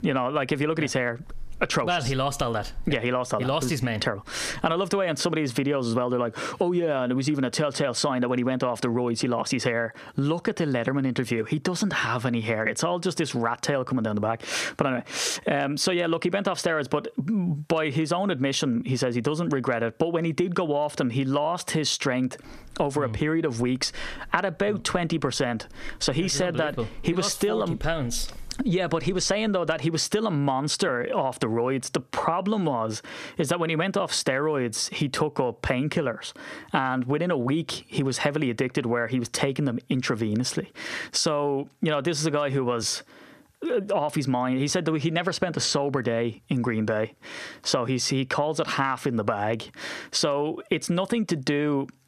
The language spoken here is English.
You know, like if you look yeah. at his hair Atrocious. Well, he lost all that. Yeah, yeah he lost all he that. He lost his mane Terrible. Man. And I love the way in some of these videos as well, they're like, oh, yeah. And it was even a telltale sign that when he went off the Roys, he lost his hair. Look at the Letterman interview. He doesn't have any hair. It's all just this rat tail coming down the back. But anyway. Um, so, yeah, look, he went off steroids, but by his own admission, he says he doesn't regret it. But when he did go off them, he lost his strength over mm. a period of weeks at about mm. 20%. So he yeah, said that he, he was lost still. 40 yeah, but he was saying though that he was still a monster off the roids. The problem was is that when he went off steroids, he took up painkillers and within a week he was heavily addicted where he was taking them intravenously. So, you know, this is a guy who was off his mind. He said that he never spent a sober day in Green Bay. So, he's he calls it half in the bag. So, it's nothing to do.